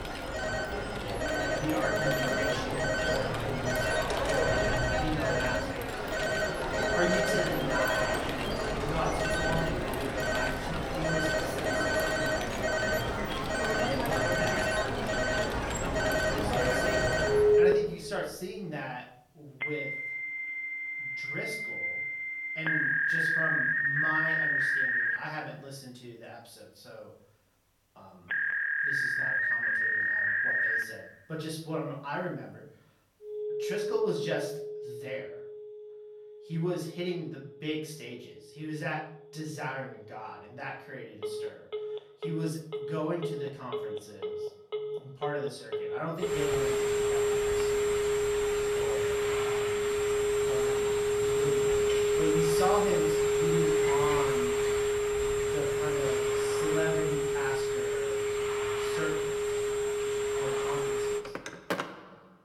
the argumentation for feminist for female pastors. Are you to deny God's calling on her life? She feels the sense to preach. Now I think we start seeing it. And I think you start seeing that with Driscoll and just from my understanding, I haven't listened to the episode, so um, this is not a commentating on what they said. But just from what I remember, Triscoll was just there. He was hitting the big stages. He was at Desiring God, and that created a stir. He was going to the conferences, part of the circuit. I don't think he ever went to Shepherd's or. Um, over in ligonier but you saw him getting on the kind of celebrity pastor circuit for conferences